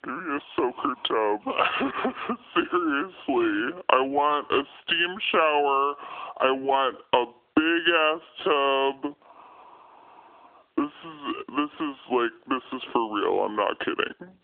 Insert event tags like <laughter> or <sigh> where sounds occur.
Give me a soaker tub. <laughs> Seriously, I want a steam shower. I want a big ass tub. This is this is like this is for real. I'm not kidding.